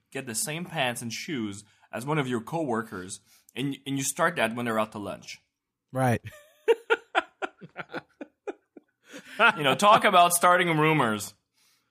get the same pants and shoes as one of your coworkers, and and you start that when they're out to lunch right you know talk about starting rumors uh,